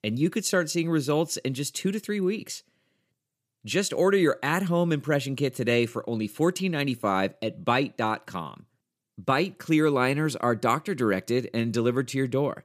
and you could start seeing results in just two to three weeks. Just order your at home impression kit today for only $14.95 at bite.com. Bite clear liners are doctor directed and delivered to your door.